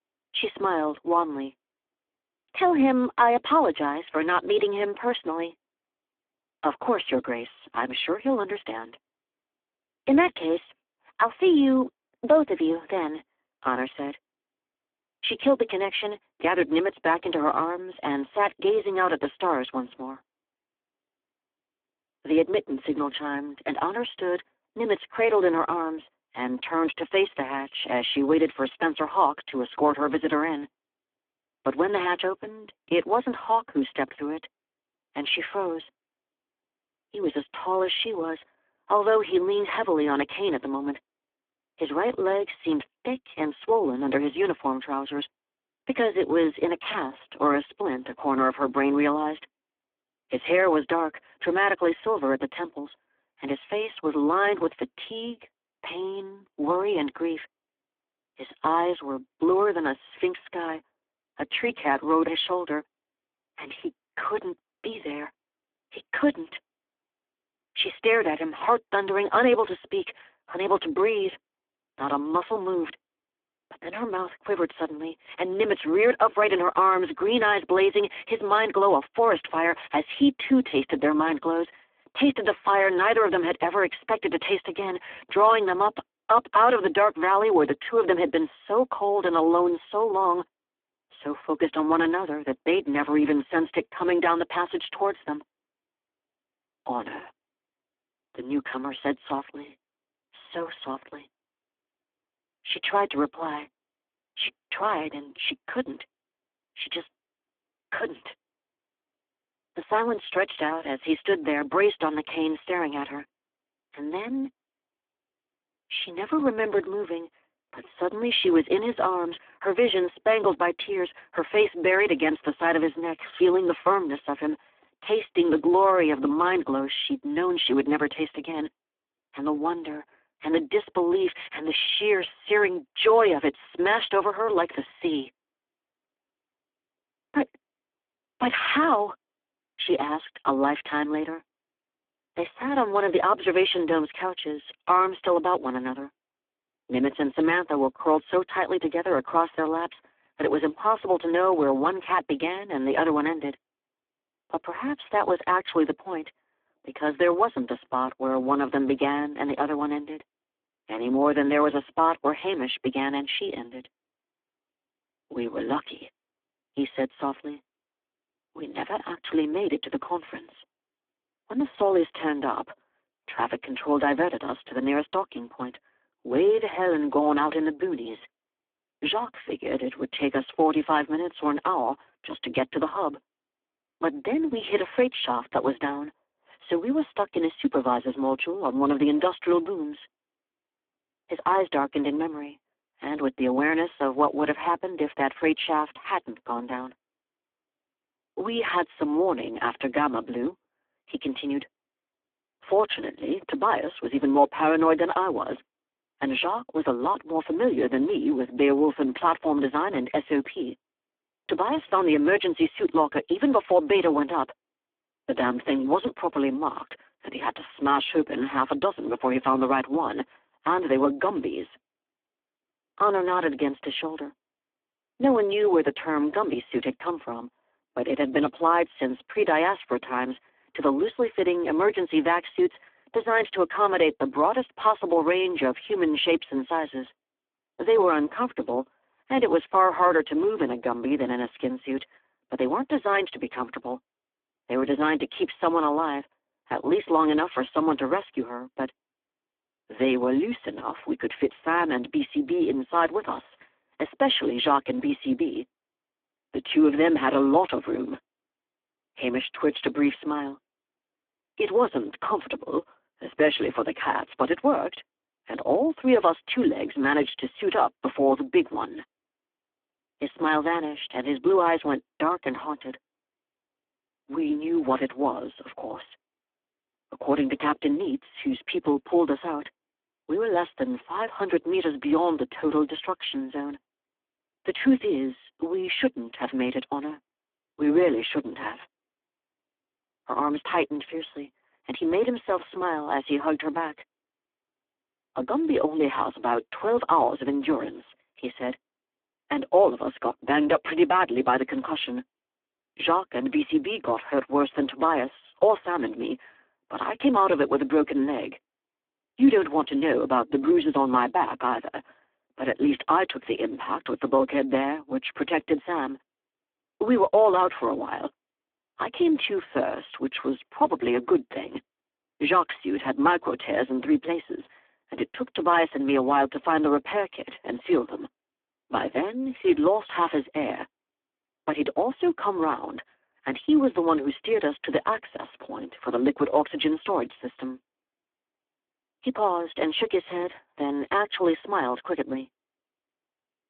She smiled wanly. Tell him I apologize for not meeting him personally. Of course, Your Grace. I'm sure he'll understand. In that case, I'll see you, both of you, then, Honor said. She killed the connection, gathered Nimitz back into her arms, and sat gazing out at the stars once more. The admittance signal chimed, and Honor stood, Nimitz cradled in her arms and turned to face the hatch as she waited for spencer hawk to escort her visitor in but when the hatch opened it wasn't hawk who stepped through it and she froze. he was as tall as she was although he leaned heavily on a cane at the moment his right leg seemed thick and swollen under his uniform trousers because it was in a cast or a splint a corner of her brain realized his hair was dark dramatically silver at the temples and his face was lined with fatigue. Pain, worry, and grief. His eyes were bluer than a sphinx sky. A tree cat rode his shoulder. And he couldn't be there. He couldn't. She stared at him, heart thundering, unable to speak, unable to breathe. Not a muscle moved. But then her mouth quivered suddenly, and Nimitz reared upright in her arms, green eyes blazing, his mind glow a forest fire, as he too tasted their mind glows. Tasted the fire neither of them had ever expected to taste again, drawing them up, up out of the dark valley where the two of them had been so cold and alone so long, so focused on one another that they'd never even sensed it coming down the passage towards them. Honor? The newcomer said softly, so softly. She tried to reply. She tried, and she couldn't. She just couldn't. The silence stretched out as he stood there, braced on the cane, staring at her. And then. She never remembered moving, but suddenly she was in his arms, her vision spangled by tears, her face buried against the side of his neck, feeling the firmness of him, tasting the glory of the mind glows she'd known she would never taste again. And the wonder, and the disbelief, and the sheer searing joy of it smashed over her like the sea. But. But how? She asked a lifetime later. They sat on one of the observation dome's couches, arms still about one another. Nimitz and Samantha were curled so tightly together across their laps that it was impossible to know where one cat began and the other one ended. But perhaps that was actually the point, because there wasn't a spot where one of them began and the other one ended, any more than there was a spot where Hamish began and she ended. We were lucky, he said softly. We never actually made it to the conference. When the Solis turned up, traffic control diverted us to the nearest docking point, way the hell and gone out in the boonies. Jacques figured it would take us forty five minutes or an hour just to get to the hub. But then we hit a freight shaft that was down, so we were stuck in a supervisor's module on one of the industrial booms. His eyes darkened in memory, and with the awareness of what would have happened if that freight shaft hadn't gone down. We had some warning after Gamma blew," he continued. "Fortunately, Tobias was even more paranoid than I was, and Jacques was a lot more familiar than me with Beowulf and platform design and SOP. Tobias found the emergency suit locker even before Beta went up. The damned thing wasn't properly marked, and he had to smash open half a dozen before he found the right one, and they were gumbies." Honor nodded against his shoulder. No one knew where the term gumby suit had come from. But it had been applied since pre diaspora times to the loosely fitting emergency vac suits designed to accommodate the broadest possible range of human shapes and sizes. They were uncomfortable, and it was far harder to move in a Gumby than in a skin suit, but they weren't designed to be comfortable. They were designed to keep someone alive, at least long enough for someone to rescue her, but they were loose enough we could fit Sam and BCB inside with us, especially Jacques and BCB. The two of them had a lot of room. Hamish twitched a brief smile. It wasn't comfortable, especially for the cats, but it worked, and all three of us two legs managed to suit up before the big one. His smile vanished, and his blue eyes went dark and haunted. We knew what it was, of course. According to Captain Neats, whose people pulled us out, we were less than five hundred meters beyond the total destruction zone. The truth is, we shouldn't have made it, Honor. We really shouldn't have. Her arms tightened fiercely, and he made himself smile as he hugged her back. A Gumby only has about twelve hours of endurance, he said, and all of us got banged up pretty badly by the concussion. Jacques and BCB got hurt worse than Tobias, or Sam and me, but I came out of it with a broken leg. You don't want to know about the bruises on my back either but at least i took the impact with the bulkhead there which protected sam we were all out for a while i came to first which was probably a good thing jacques' suit had micro tears in three places and it took tobias and me a while to find the repair kit and seal them by then he'd lost half his air. but he'd also come round and he was the one who steered us to the access point for the liquid oxygen storage system he paused and shook his head then actually smiled crookedly.